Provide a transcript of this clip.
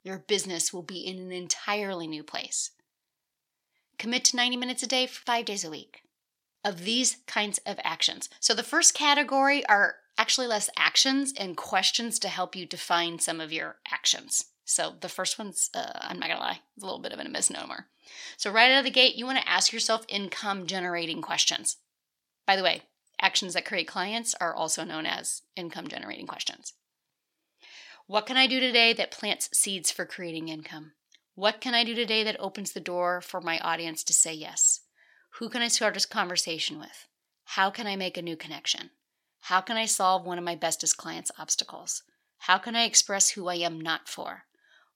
your business will be in an entirely new place. Commit to 90 minutes a day for five days a week of these kinds of actions so the first category are actually less actions and questions to help you define some of your actions so the first ones uh, i'm not gonna lie it's a little bit of a misnomer so right out of the gate you want to ask yourself income generating questions by the way actions that create clients are also known as income generating questions what can i do today that plants seeds for creating income what can i do today that opens the door for my audience to say yes who can I start this conversation with? How can I make a new connection? How can I solve one of my bestest clients' obstacles? How can I express who I am not for?